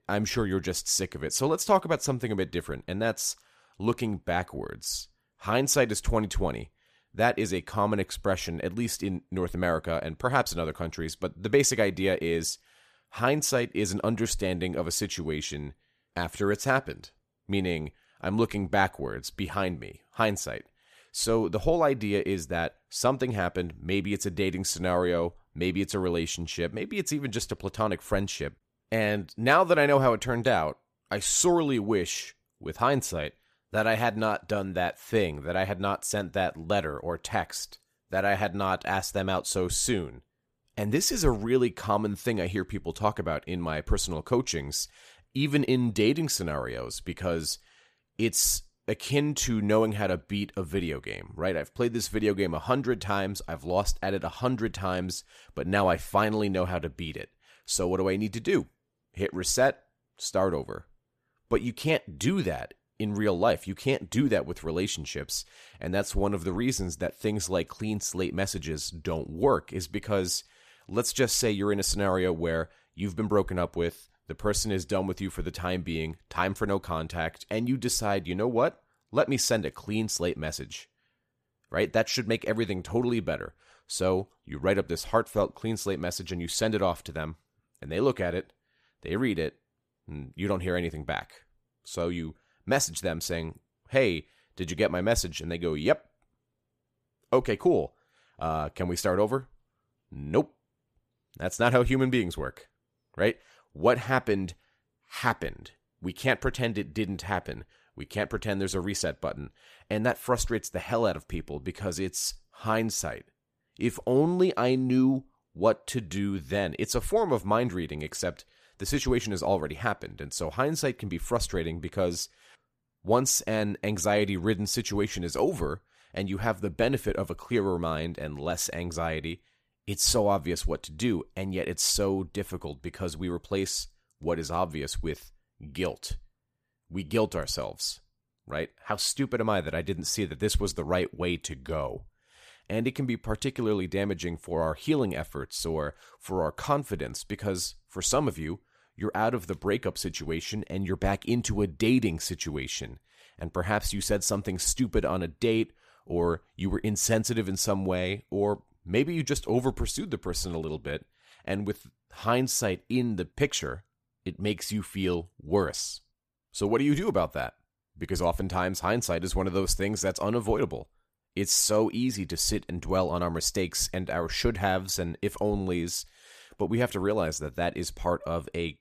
i'm sure you're just sick of it so let's talk about something a bit different and that's looking backwards hindsight is 2020 that is a common expression at least in north america and perhaps in other countries but the basic idea is hindsight is an understanding of a situation after it's happened meaning i'm looking backwards behind me hindsight so, the whole idea is that something happened. Maybe it's a dating scenario. Maybe it's a relationship. Maybe it's even just a platonic friendship. And now that I know how it turned out, I sorely wish, with hindsight, that I had not done that thing, that I had not sent that letter or text, that I had not asked them out so soon. And this is a really common thing I hear people talk about in my personal coachings, even in dating scenarios, because it's. Akin to knowing how to beat a video game, right? I've played this video game a hundred times, I've lost at it a hundred times, but now I finally know how to beat it. So, what do I need to do? Hit reset, start over. But you can't do that in real life. You can't do that with relationships. And that's one of the reasons that things like clean slate messages don't work, is because let's just say you're in a scenario where you've been broken up with. The person is done with you for the time being, time for no contact, and you decide, you know what? Let me send a clean slate message, right? That should make everything totally better. So you write up this heartfelt clean slate message and you send it off to them, and they look at it, they read it, and you don't hear anything back. So you message them saying, hey, did you get my message? And they go, yep. Okay, cool. Uh, can we start over? Nope. That's not how human beings work, right? What happened happened. We can't pretend it didn't happen. We can't pretend there's a reset button. And that frustrates the hell out of people because it's hindsight. If only I knew what to do then. It's a form of mind reading, except the situation has already happened. And so hindsight can be frustrating because once an anxiety ridden situation is over and you have the benefit of a clearer mind and less anxiety. It's so obvious what to do, and yet it's so difficult because we replace what is obvious with guilt. We guilt ourselves, right? How stupid am I that I didn't see that this was the right way to go? And it can be particularly damaging for our healing efforts or for our confidence because for some of you, you're out of the breakup situation and you're back into a dating situation. And perhaps you said something stupid on a date or you were insensitive in some way or. Maybe you just over pursued the person a little bit, and with hindsight in the picture, it makes you feel worse. So, what do you do about that? Because oftentimes hindsight is one of those things that's unavoidable. It's so easy to sit and dwell on our mistakes and our should haves and if onlys, but we have to realize that that is part of a